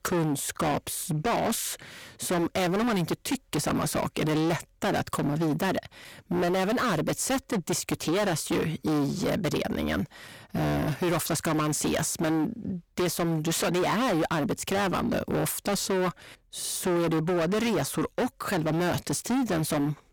kunskapsbas som även om man inte tycker samma sak är det lättare att komma vidare. Men även arbetssättet diskuteras ju i beredningen. Hur ofta ska man ses? Men det som du sa, det är ju arbetskrävande och ofta så, så är det både resor och själva mötestiden som